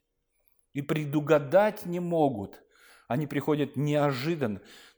И предугадать не могут. Они приходят неожиданно.